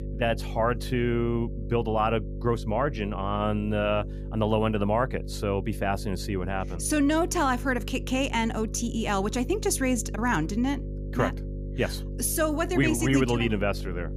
that it's hard to build a lot of gross margin on the, on the low end of the market. So it'll be fascinating to see what happens. So Notel, I've heard of K N O T E L, which I think just raised around, didn't it? Correct. Matt? Yes. So what they're we, basically doing? We would need trying... investor there.